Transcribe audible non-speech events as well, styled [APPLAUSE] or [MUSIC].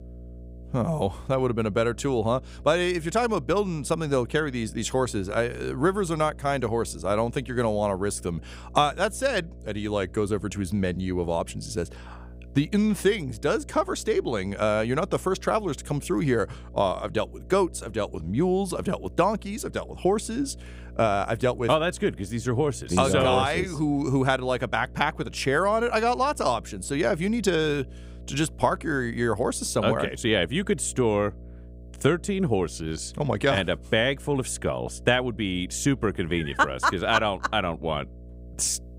Oh, that would have been a better tool, huh? But if you're talking about building something that'll carry these these horses, I, rivers are not kind to horses. I don't think you're going to want to risk them. Uh, that said, Eddie like goes over to his menu of options. He says the in things does cover stabling. Uh you're not the first travelers to come through here. Uh I've dealt with goats, I've dealt with mules, I've dealt with donkeys, I've dealt with horses. Uh I've dealt with Oh, that's good because these are horses. These a guy horses. who who had like a backpack with a chair on it, I got lots of options. So yeah, if you need to to just park your your horses somewhere. Okay. So yeah, if you could store 13 horses oh my God. and a bag full of skulls, that would be super convenient for us cuz [LAUGHS] I don't I don't want